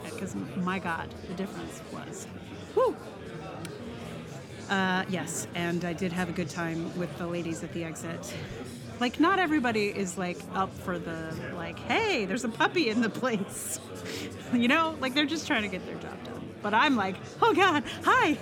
cuz my god the difference was woo uh yes and I did have a good time with the ladies at the exit like not everybody is like up for the like hey there's a puppy in the place you know, like they're just trying to get their job done. But I'm like, oh God, hi.